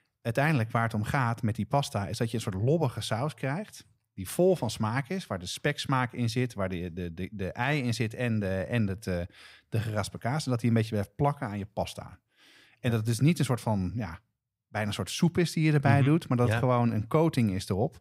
uiteindelijk, waar het om gaat met die pasta, is dat je een soort lobbige saus krijgt. Die vol van smaak is. Waar de speksmaak in zit. Waar de, de, de, de ei in zit. En de, en de, de kaas. En dat die een beetje blijft plakken aan je pasta. En dat het dus niet een soort van. Ja, bijna een soort soep is die je erbij mm-hmm. doet. Maar dat ja. het gewoon een coating is erop.